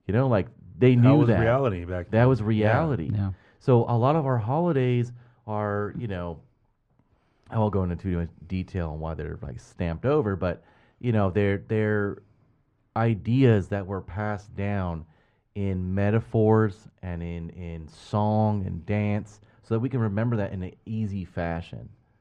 You know, like they knew that. That was reality back then. That was reality. Yeah, yeah. So a lot of our holidays are, you know, I won't go into too much detail on why they're like stamped over, but, you know, they're, they're ideas that were passed down. In metaphors and in, in song and dance, so that we can remember that in an easy fashion